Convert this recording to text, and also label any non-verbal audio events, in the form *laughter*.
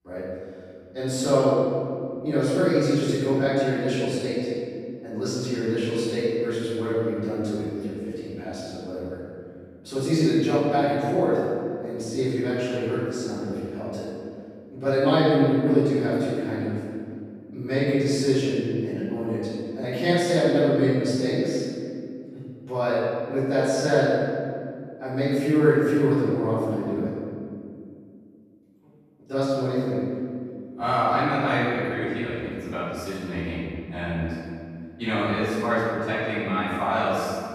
right and so you know it's very easy just to go back to your initial state and listen to your initial state versus whatever you've done to it with your 15 passes of whatever so it's easy to jump back and forth and see if you've actually hurt the sound or if you've helped it but in my opinion you really do have to kind of make a decision and own it and i can't say i've never made mistakes *laughs* but with that said I make fewer and fewer the more often I do it. Dustin, what do you think? Uh, i I agree with you. I think it's about decision making, and you know, as far as protecting my files,